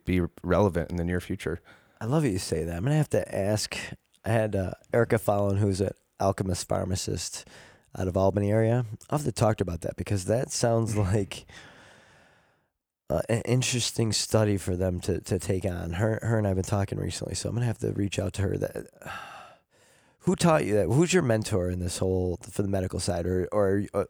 be relevant in the near future. I love that you say that. I'm gonna have to ask. I had uh, Erica Fallon who's an alchemist pharmacist out of albany area i've talked about that because that sounds like an interesting study for them to, to take on her, her and i've been talking recently so i'm going to have to reach out to her that, who taught you that who's your mentor in this whole for the medical side or, or, or